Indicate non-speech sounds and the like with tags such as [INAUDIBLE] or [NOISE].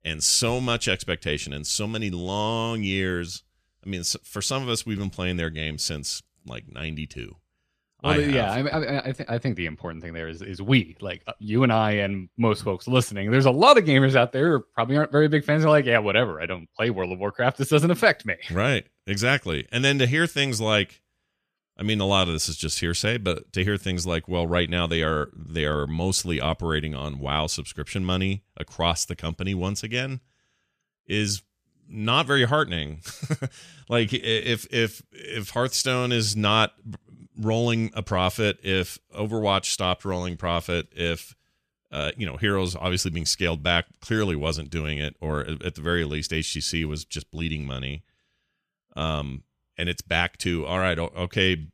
and so much expectation and so many long years. I mean, for some of us, we've been playing their game since like 92. Well, I yeah, I, I, I think I think the important thing there is is we like uh, you and I and most folks listening. There's a lot of gamers out there who probably aren't very big fans. They're like, yeah, whatever. I don't play World of Warcraft. This doesn't affect me. Right. Exactly. And then to hear things like, I mean, a lot of this is just hearsay, but to hear things like, well, right now they are they are mostly operating on WoW subscription money across the company once again, is not very heartening. [LAUGHS] like if if if Hearthstone is not rolling a profit if overwatch stopped rolling profit if uh you know heroes obviously being scaled back clearly wasn't doing it or at the very least htc was just bleeding money um and it's back to all right okay